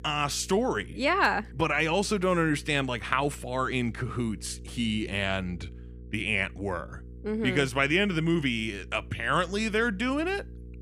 a story. Yeah. But I also don't understand like how far in cahoots he and the ant were. Mm-hmm. Because by the end of the movie, apparently they're doing it.